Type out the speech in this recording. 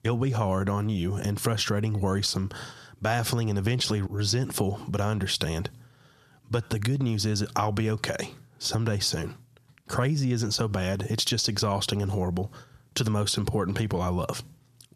It'll be hard on you and frustrating, worrisome, baffling, and eventually resentful, but I understand. But the good news is, I'll be okay someday soon. Crazy isn't so bad, it's just exhausting and horrible to the most important people I love.